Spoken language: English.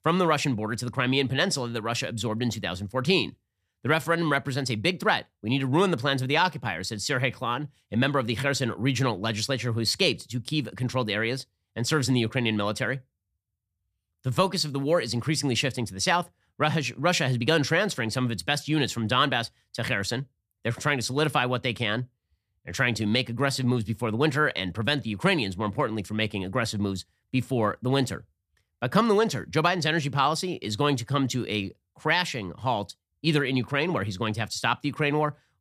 from the Russian border to the Crimean Peninsula that Russia absorbed in 2014. The referendum represents a big threat. We need to ruin the plans of the occupiers, said Sergei Klan, a member of the Kherson Regional Legislature who escaped to Kiev-controlled areas and serves in the Ukrainian military. The focus of the war is increasingly shifting to the south. Russia has begun transferring some of its best units from Donbass to Kherson. They're trying to solidify what they can. They're trying to make aggressive moves before the winter and prevent the Ukrainians, more importantly, from making aggressive moves before the winter. But come the winter, Joe Biden's energy policy is going to come to a crashing halt, either in Ukraine, where he's going to have to stop the Ukraine war,